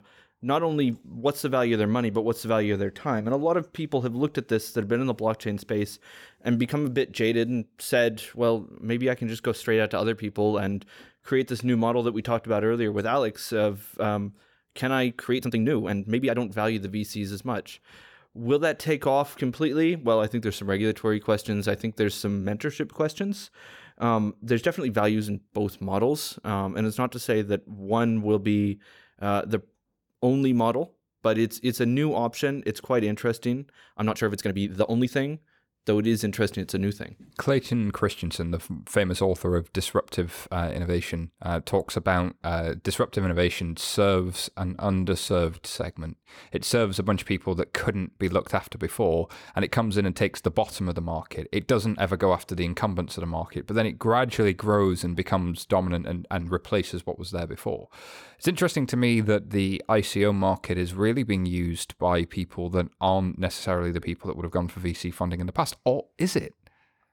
not only what's the value of their money, but what's the value of their time? And a lot of people have looked at this that have been in the blockchain space and become a bit jaded and said, well, maybe I can just go straight out to other people and create this new model that we talked about earlier with Alex of um, can I create something new? And maybe I don't value the VCs as much. Will that take off completely? Well, I think there's some regulatory questions. I think there's some mentorship questions. Um, there's definitely values in both models. Um, and it's not to say that one will be. Uh, the only model, but it's it's a new option. It's quite interesting. I'm not sure if it's going to be the only thing. Though it is interesting, it's a new thing. Clayton Christensen, the f- famous author of Disruptive uh, Innovation, uh, talks about uh, disruptive innovation serves an underserved segment. It serves a bunch of people that couldn't be looked after before, and it comes in and takes the bottom of the market. It doesn't ever go after the incumbents of the market, but then it gradually grows and becomes dominant and, and replaces what was there before. It's interesting to me that the ICO market is really being used by people that aren't necessarily the people that would have gone for VC funding in the past. or All- is it?